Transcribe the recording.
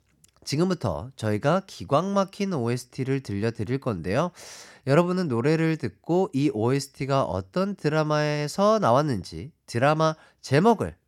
지금부터 저희가 기광막힌 ost를 들려드릴 건데요. 여러분은 노래를 듣고 이 ost가 어떤 드라마에서 나왔는지 드라마 제목을